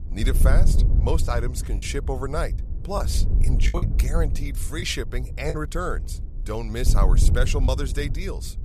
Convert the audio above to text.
Need it fast? Most items can ship overnight. Plus, enjoy guaranteed free shipping and returns. Don't miss our special Mother's Day deals.